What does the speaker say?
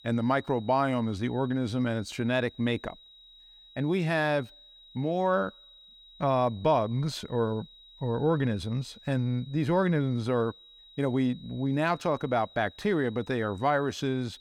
and the microbiome is the organism and its genetic makeup. And we have more uh, bugs or, or organisms, and these organisms are you know we, we now talk about bacteria but they are viruses